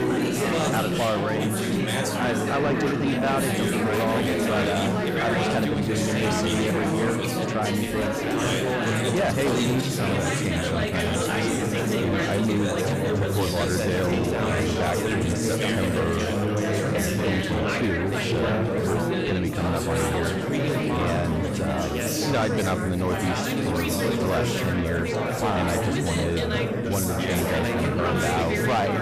out of far range, i I liked everything about it. don't get me wrong, but uh, I've just kind of been doing a new city every year just trying new things. Yeah, hey, we need some of that change sometimes absolutely. you know I moved. To Fort Lauderdale um, back in September uh, 2022, so okay. we're going to be coming up on a year. And um, you know, I'd been up in the Northeast for the last ten years, wow. and I just wanted wanted to change. I was kind of burned out, right?